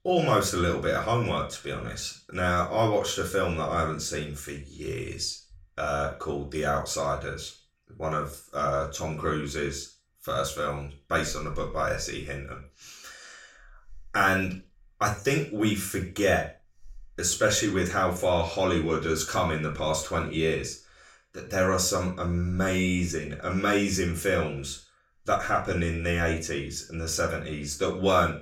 almost a little bit of homework, to be honest. Now, I watched a film that I haven't seen for years uh, called The Outsiders, one of uh, Tom Cruise's first films based on a book by S.E. Hinton. And I think we forget. Especially with how far Hollywood has come in the past 20 years, that there are some amazing, amazing films that happened in the 80s and the 70s that weren't